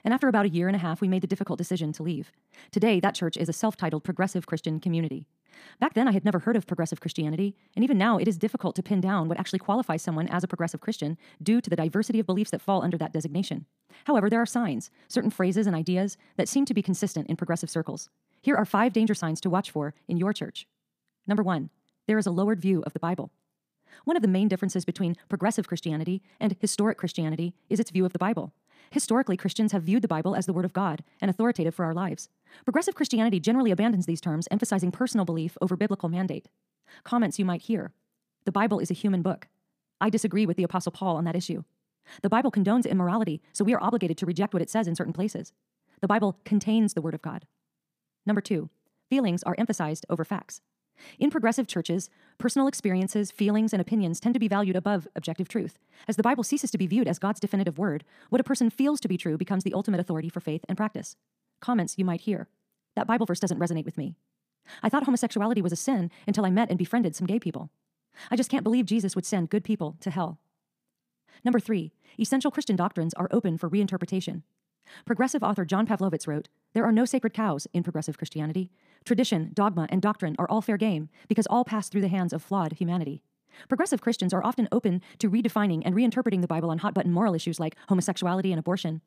and after about a year and a half, we made the difficult decision to leave. Today, that church is a self titled progressive Christian community. Back then, I had never heard of progressive Christianity, and even now it is difficult to pin down what actually qualifies someone as a progressive Christian due to the diversity of beliefs that fall under that designation. However, there are signs, certain phrases, and ideas that seem to be consistent in progressive circles. Here are five danger signs to watch for in your church. Number one, there is a lowered view of the Bible. One of the main differences between progressive Christianity and historic Christianity is its view of the Bible. Historically, Christians have viewed the Bible as the Word of God and authoritative for our lives. Progressive Christianity generally abandons these terms, emphasizing personal belief over biblical mandate. Comments you might hear The Bible is a human book. I disagree with the Apostle Paul on that issue. The Bible condones immorality, so we are obligated to reject what it says in certain places. The Bible contains the Word of God. Number two, feelings are emphasized over facts. In progressive churches, personal experiences, feelings, and opinions tend to be valued above objective truth. As the Bible ceases to be viewed as God's definitive Word, what a person feels to be true becomes the ultimate authority for faith and practice. Comments you might hear. That Bible verse doesn't resonate with me. I thought homosexuality was a sin until I met and befriended some gay people. I just can't believe Jesus would send good people to hell. Number three, essential Christian doctrines are open for reinterpretation. Progressive author John Pavlovitz wrote There are no sacred cows in progressive Christianity. Tradition, dogma, and doctrine are all fair game because all pass through the hands of flawed humanity. Progressive Christians are often open to redefining and reinterpreting the Bible on hot button moral issues like homosexuality and abortion,